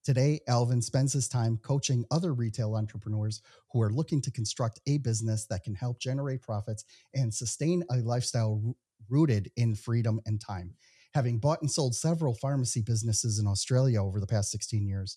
Today, Alvin spends his time coaching other retail entrepreneurs who are looking to construct a business that can help generate profits and sustain a lifestyle ro- rooted in freedom and time having bought and sold several pharmacy businesses in australia over the past 16 years